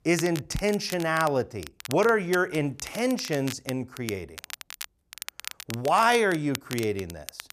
is intentionality what are your intentions in creating why are you creating this